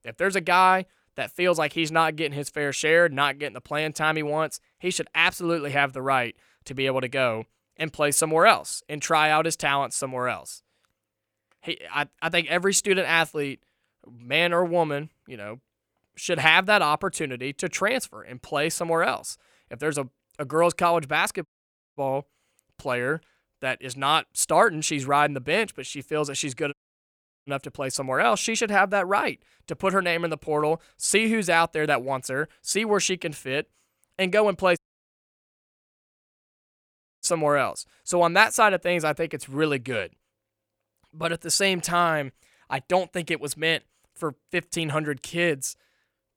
if there's a guy that feels like he's not getting his fair share not getting the playing time he wants he should absolutely have the right to be able to go and play somewhere else and try out his talents somewhere else he, I, I think every student athlete man or woman you know should have that opportunity to transfer and play somewhere else if there's a, a girls college basketball player that is not starting, she's riding the bench, but she feels that she's good enough to play somewhere else. She should have that right to put her name in the portal, see who's out there that wants her, see where she can fit, and go and play somewhere else. So, on that side of things, I think it's really good. But at the same time, I don't think it was meant for 1,500 kids